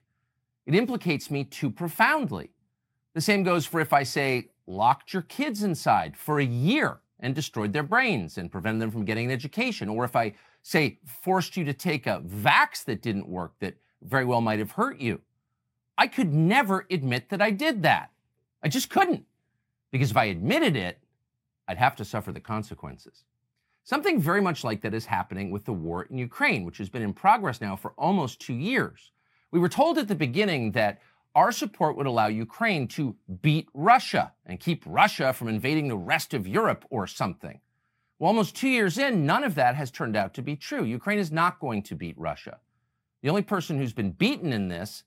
It implicates me too profoundly. The same goes for if I say, locked your kids inside for a year and destroyed their brains and prevented them from getting an education. Or if I say, forced you to take a vax that didn't work that very well might have hurt you. I could never admit that I did that. I just couldn't. Because if I admitted it, I'd have to suffer the consequences. Something very much like that is happening with the war in Ukraine, which has been in progress now for almost two years. We were told at the beginning that. Our support would allow Ukraine to beat Russia and keep Russia from invading the rest of Europe or something. Well, almost two years in, none of that has turned out to be true. Ukraine is not going to beat Russia. The only person who's been beaten in this